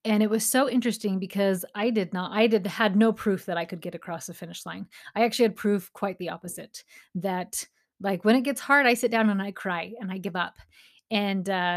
And it was so interesting because I did not, I did, had no proof that I could get across the finish line. I actually had proof quite the opposite that, like, when it gets hard, I sit down and I cry and I give up. And